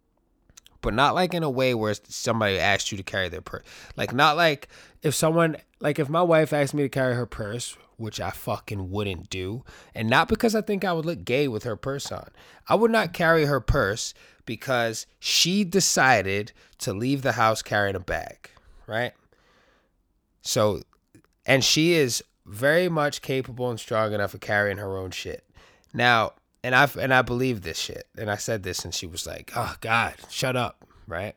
but not like in a way where somebody asked you to carry their purse. Like, not like if someone, like if my wife asked me to carry her purse, which I fucking wouldn't do. And not because I think I would look gay with her purse on. I would not carry her purse because she decided to leave the house carrying a bag. Right? So, and she is very much capable and strong enough of carrying her own shit. Now, and I and I believe this shit, and I said this, and she was like, "Oh God, shut up!" Right?